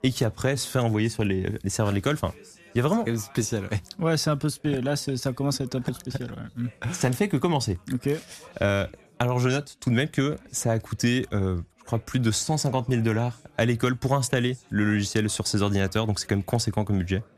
et qui après se fait envoyer sur les, les serveurs de l'école. Enfin, il y a vraiment. C'est spécial, ouais. ouais, c'est un peu spécial. Là, c'est, ça commence à être un peu spécial. Ouais. ça ne fait que commencer. Ok. Euh, alors je note tout de même que ça a coûté, euh, je crois, plus de 150 000 dollars à l'école pour installer le logiciel sur ses ordinateurs. Donc c'est quand même conséquent comme budget.